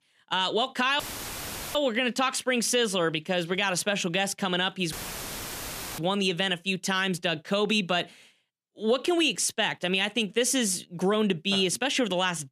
Uh, well, Kyle, we're going to talk Spring Sizzler because we got a special guest coming up. He's won the event a few times, Doug Kobe, but what can we expect I mean I think this has grown to be especially over the last